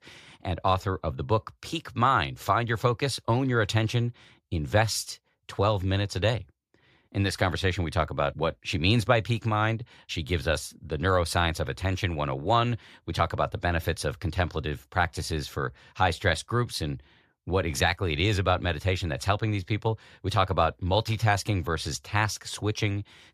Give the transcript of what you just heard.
and author of the book Peak Mind Find Your Focus, Own Your Attention, Invest 12 Minutes a Day. In this conversation, we talk about what she means by peak mind. She gives us the neuroscience of attention 101. We talk about the benefits of contemplative practices for high stress groups and what exactly it is about meditation that's helping these people we talk about multitasking versus task switching